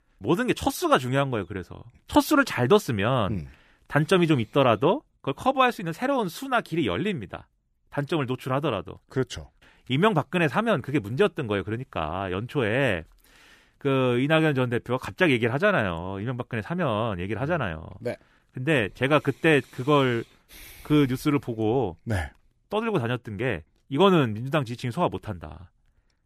모든 게첫 수가 중요한 거예요 그래서 첫 수를 잘 뒀으면 음. 단점이 좀 있더라도 그걸 커버할 수 있는 새로운 수나 길이 열립니다 단점을 노출하더라도 그렇죠 이명박근혜 사면 그게 문제였던 거예요 그러니까 연초에 그 이낙연 전 대표가 갑자기 얘기를 하잖아요 이명박근혜 사면 얘기를 하잖아요 네. 근데 제가 그때 그걸 그 뉴스를 보고 네. 떠들고 다녔던 게 이거는 민주당 지지층이 소화 못한다